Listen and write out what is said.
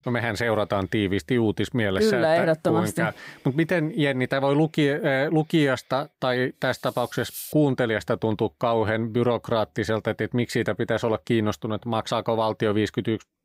No mehän seurataan tiiviisti uutismielessä. Kyllä, että ehdottomasti. Mutta miten, Jenni, tämä voi lukijasta e, tai tässä tapauksessa kuuntelijasta tuntuu kauhean byrokraattiselta, että et miksi siitä pitäisi olla kiinnostunut, että maksaako valtio 51